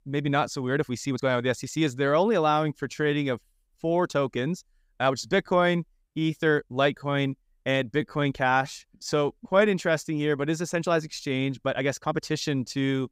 maybe not so weird if we see what's going on with the SEC, is they're only allowing for trading of four tokens, uh, which is Bitcoin, Ether, Litecoin. And Bitcoin Cash. So, quite interesting here, but is a centralized exchange, but I guess competition to,